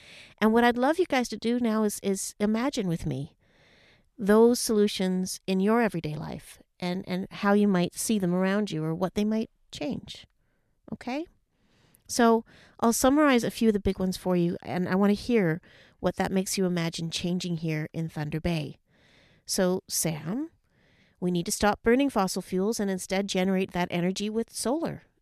And what I'd love you guys to do now is is imagine with me those solutions in your everyday life and, and how you might see them around you or what they might change. Okay? So I'll summarize a few of the big ones for you, and I want to hear what that makes you imagine changing here in Thunder Bay. So, Sam. We need to stop burning fossil fuels and instead generate that energy with solar